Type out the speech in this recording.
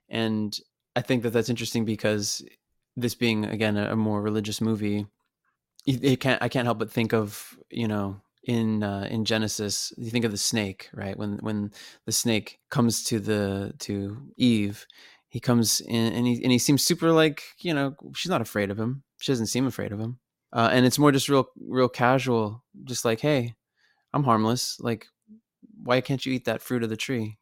And I think that that's interesting because this being again a more religious movie, it can't. I can't help but think of you know in uh, in Genesis, you think of the snake, right? When when the snake comes to the to Eve, he comes in, and he and he seems super like you know she's not afraid of him. She doesn't seem afraid of him, uh and it's more just real real casual, just like hey. I'm harmless. Like, why can't you eat that fruit of the tree?